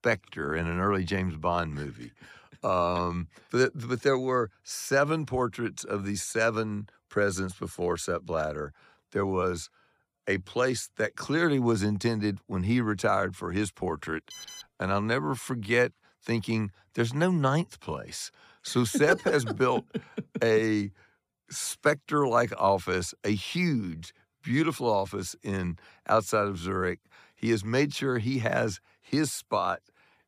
in an early James Bond movie. Um, but, but there were seven portraits of these seven presidents before Sep Blatter. There was a place that clearly was intended when he retired for his portrait, and I'll never forget thinking, "There's no ninth place," so Sep has built a spectre-like office a huge beautiful office in outside of zurich he has made sure he has his spot